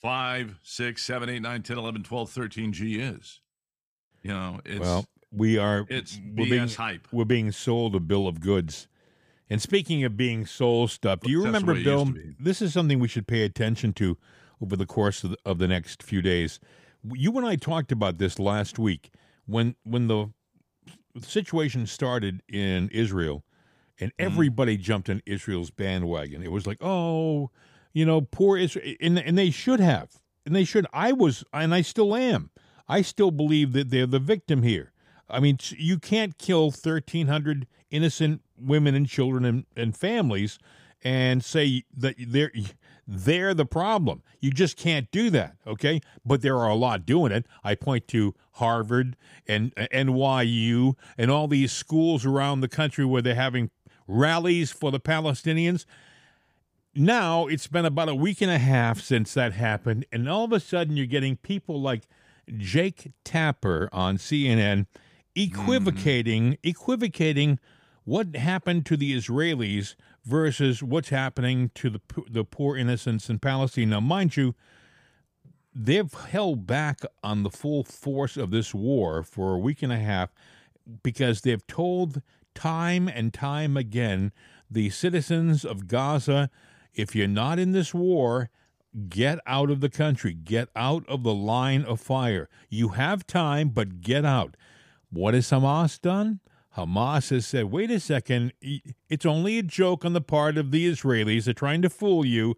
6, 7, 8, 9, 10, 11, 12, 13G is. You know, it's. Well, we are. It's we're BS being, hype. We're being sold a bill of goods. And speaking of being sold stuff, do you That's remember, Bill? This is something we should pay attention to over the course of the, of the next few days you and i talked about this last week when when the situation started in israel and everybody mm. jumped in israel's bandwagon it was like oh you know poor israel and, and they should have and they should i was and i still am i still believe that they're the victim here i mean you can't kill 1300 innocent women and children and, and families and say that they they're the problem. You just can't do that, okay? But there are a lot doing it. I point to Harvard and NYU and all these schools around the country where they're having rallies for the Palestinians. Now, it's been about a week and a half since that happened, and all of a sudden you're getting people like Jake Tapper on CNN equivocating, mm-hmm. equivocating what happened to the Israelis. Versus what's happening to the poor, the poor innocents in Palestine. Now, mind you, they've held back on the full force of this war for a week and a half because they've told time and time again the citizens of Gaza if you're not in this war, get out of the country, get out of the line of fire. You have time, but get out. What has Hamas done? Hamas has said, wait a second, it's only a joke on the part of the Israelis. They're trying to fool you.